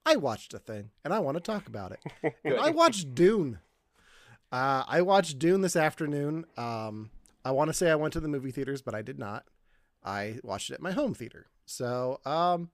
I watched a thing and I want to talk about it. And I watched Dune. Uh, I watched Dune this afternoon. Um, I want to say I went to the movie theaters, but I did not. I watched it at my home theater. So, um,